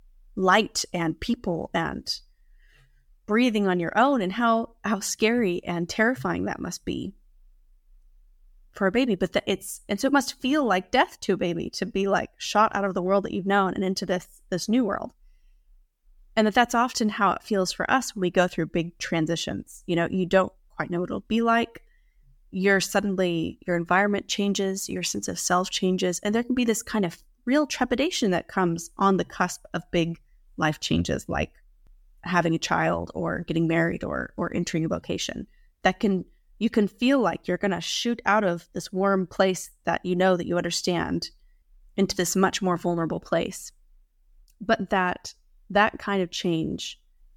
light and people and breathing on your own, and how how scary and terrifying that must be for a baby but that it's and so it must feel like death to a baby to be like shot out of the world that you've known and into this this new world and that that's often how it feels for us when we go through big transitions you know you don't quite know what it'll be like you're suddenly your environment changes your sense of self changes and there can be this kind of real trepidation that comes on the cusp of big life changes like having a child or getting married or or entering a vocation that can you can feel like you're going to shoot out of this warm place that you know that you understand into this much more vulnerable place but that that kind of change